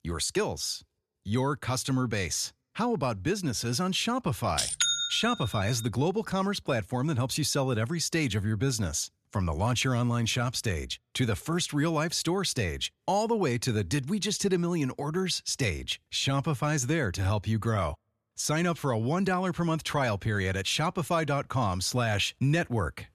your skills, your customer base. How about businesses on Shopify? shopify is the global commerce platform that helps you sell at every stage of your business from the launch your online shop stage to the first real-life store stage all the way to the did we just hit a million orders stage shopify's there to help you grow sign up for a $1 per month trial period at shopify.com slash network